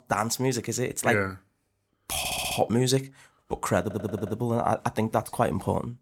dance music, is it? It's like yeah. pop music, but credible. And I, I think that's quite important